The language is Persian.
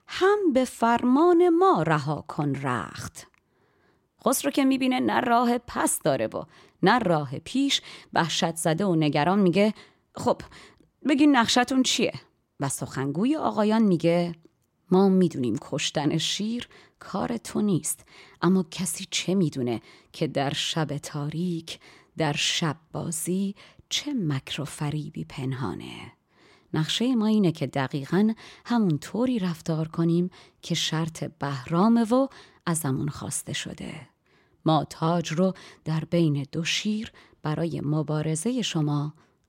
هم به فرمان ما رها کن رخت خسرو که میبینه نه راه پس داره با نه راه پیش وحشت زده و نگران میگه خب بگین نقشتون چیه؟ و سخنگوی آقایان میگه ما میدونیم کشتن شیر کار تو نیست اما کسی چه میدونه که در شب تاریک در شب بازی چه مکر و فریبی پنهانه نقشه ما اینه که دقیقا همون طوری رفتار کنیم که شرط بهرام و از همون خواسته شده ما تاج رو در بین دو شیر برای مبارزه شما